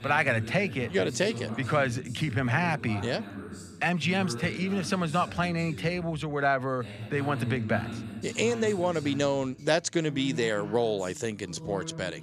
but i got to take it you got to take it because keep him happy yeah mgms ta- even if someone's not playing any tables or whatever they want the big bets yeah, and they want to be known that's going to be their role i think in sports